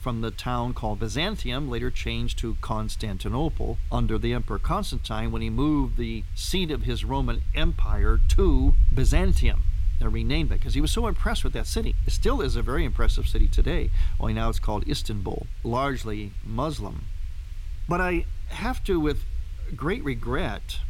from the town called Byzantium, later changed to Constantinople under the Emperor Constantine when he moved the seat of his Roman Empire to Byzantium. And renamed it because he was so impressed with that city. It still is a very impressive city today, only well, now it's called Istanbul, largely Muslim. But I have to, with great regret,